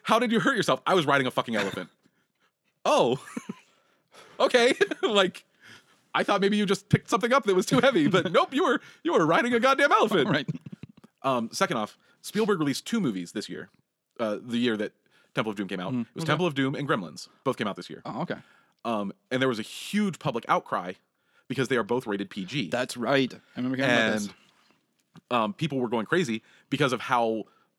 how did you hurt yourself? I was riding a fucking elephant. oh. okay. like. I thought maybe you just picked something up that was too heavy, but nope, you were you were riding a goddamn elephant. right. um, second off, Spielberg released two movies this year. Uh, the year that Temple of Doom came out, mm. it was okay. Temple of Doom and Gremlins. Both came out this year. Oh, okay. Um, and there was a huge public outcry because they are both rated PG. That's right. I remember hearing and about this. Um, people were going crazy because of how